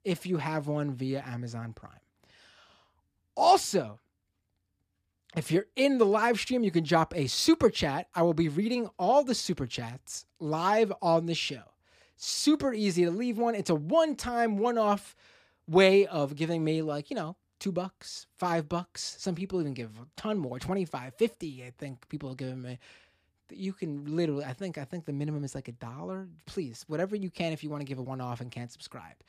if you have one via Amazon Prime. Also, if you're in the live stream you can drop a super chat i will be reading all the super chats live on the show super easy to leave one it's a one-time one-off way of giving me like you know two bucks five bucks some people even give a ton more 25 50 i think people give giving me you can literally i think i think the minimum is like a dollar please whatever you can if you want to give a one-off and can't subscribe